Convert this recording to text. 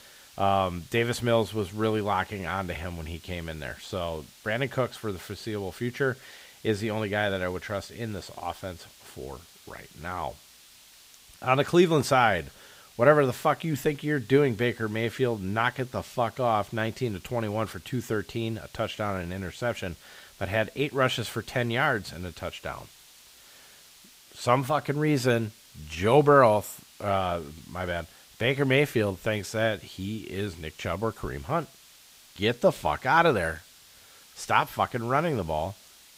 Um, Davis Mills was really locking onto him when he came in there. So Brandon Cooks for the foreseeable future is the only guy that I would trust in this offense for right now on the cleveland side whatever the fuck you think you're doing baker mayfield knock it the fuck off 19 to 21 for 213 a touchdown and an interception but had eight rushes for 10 yards and a touchdown some fucking reason joe burrow th- uh, my bad baker mayfield thinks that he is nick chubb or kareem hunt get the fuck out of there stop fucking running the ball